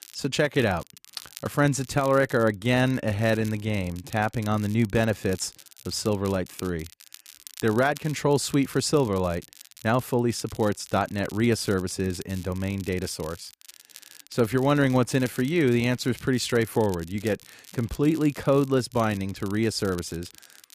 So check it out. Our friends at Telerik are again ahead in the game, tapping on the new benefits of Silverlight 3. Their RAD control suite for Silverlight now fully supports .NET RIA services and domain data source. So, if you're wondering what's in it for you, the answer is pretty straightforward. You get completely codeless binding to RIA services,